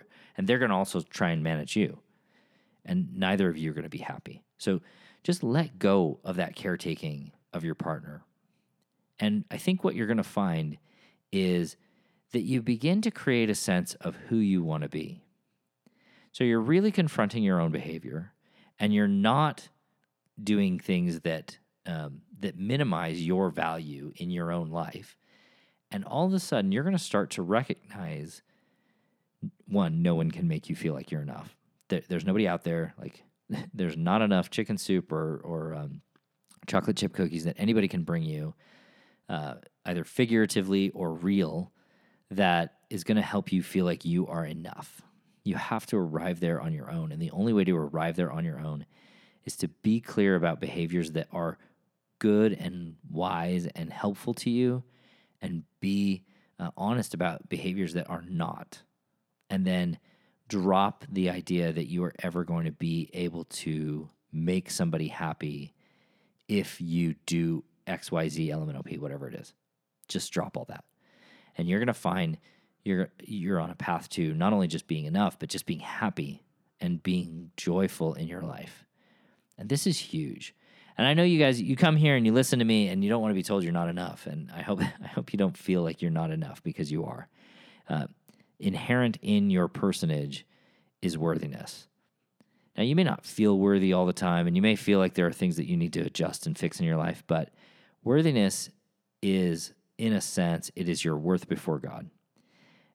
and they're going to also try and manage you. And neither of you are going to be happy. So just let go of that caretaking of your partner. And I think what you're going to find is that you begin to create a sense of who you want to be. So you're really confronting your own behavior and you're not doing things that um, that minimize your value in your own life and all of a sudden you're gonna to start to recognize one no one can make you feel like you're enough there, there's nobody out there like there's not enough chicken soup or, or um, chocolate chip cookies that anybody can bring you uh, either figuratively or real that is gonna help you feel like you are enough. you have to arrive there on your own and the only way to arrive there on your own is to be clear about behaviors that are good and wise and helpful to you and be uh, honest about behaviors that are not and then drop the idea that you are ever going to be able to make somebody happy if you do xyz whatever it is just drop all that and you're gonna find you you're on a path to not only just being enough but just being happy and being joyful in your life and this is huge. And I know you guys, you come here and you listen to me and you don't want to be told you're not enough. And I hope, I hope you don't feel like you're not enough because you are. Uh, inherent in your personage is worthiness. Now, you may not feel worthy all the time and you may feel like there are things that you need to adjust and fix in your life, but worthiness is, in a sense, it is your worth before God.